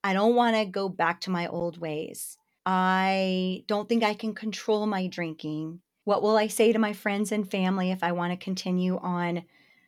I don't want to go back to my old ways. I don't think I can control my drinking. What will I say to my friends and family if I want to continue on